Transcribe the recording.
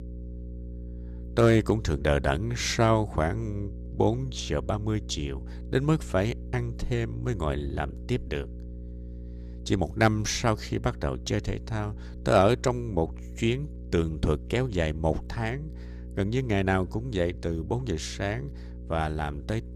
Tôi cũng thường đợi đẳng sau khoảng 4 giờ 30 chiều đến mức phải ăn thêm mới ngồi làm tiếp được. Chỉ một năm sau khi bắt đầu chơi thể thao, tôi ở trong một chuyến tường thuật kéo dài một tháng gần như ngày nào cũng dậy từ 4 giờ sáng và làm tới